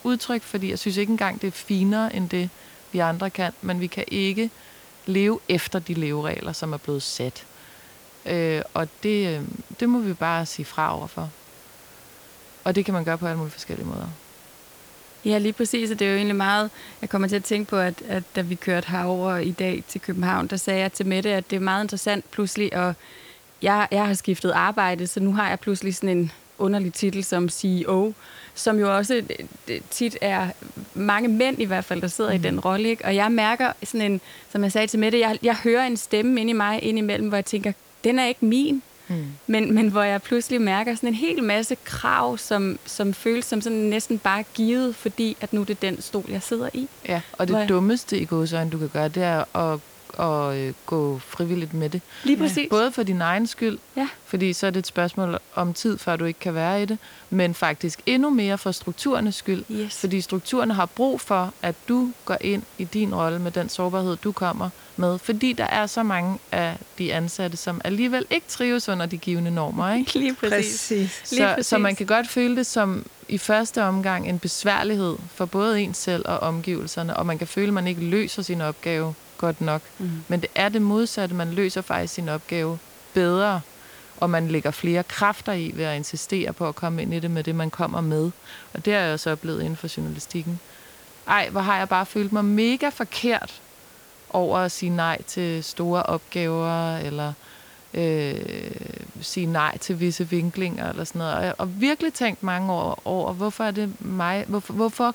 udtryk, fordi jeg synes ikke engang, det er finere end det, vi andre kan. Men vi kan ikke leve efter de leveregler, som er blevet sat. Øh, og det, øh, det må vi bare sige fra overfor. Og det kan man gøre på alle mulige forskellige måder. Ja, lige præcis, og det er jo egentlig meget, jeg kommer til at tænke på, at, at da vi kørte herover i dag til København, der sagde jeg til Mette, at det er meget interessant pludselig, og jeg, jeg har skiftet arbejde, så nu har jeg pludselig sådan en underlig titel som CEO, som jo også tit er mange mænd i hvert fald, der sidder mm. i den rolle, ikke? og jeg mærker sådan en, som jeg sagde til Mette, jeg, jeg hører en stemme ind i mig indimellem, hvor jeg tænker, den er ikke min, Mm. Men, men hvor jeg pludselig mærker sådan en hel masse krav, som, som føles som sådan næsten bare givet, fordi at nu det er det den stol, jeg sidder i. Ja, og det jeg... dummeste i gods du kan gøre, det er at at øh, gå frivilligt med det. Lige præcis. Både for din egen skyld, ja. fordi så er det et spørgsmål om tid, før du ikke kan være i det, men faktisk endnu mere for strukturens skyld, yes. fordi strukturen har brug for, at du går ind i din rolle med den sårbarhed, du kommer med, fordi der er så mange af de ansatte, som alligevel ikke trives under de givende normer. Ikke? Lige, præcis. Så, Lige præcis. Så man kan godt føle det som i første omgang en besværlighed for både en selv og omgivelserne, og man kan føle, at man ikke løser sin opgave, Godt nok. Mm. Men det er det modsatte. Man løser faktisk sin opgave bedre, og man lægger flere kræfter i ved at insistere på at komme ind i det med det, man kommer med. Og det er jo så blevet inden for journalistikken. Ej, hvor har jeg bare følt mig mega forkert over at sige nej til store opgaver, eller øh, sige nej til visse vinklinger, eller sådan noget. Og jeg har virkelig tænkt mange år over, hvorfor er det mig? Hvorfor, hvorfor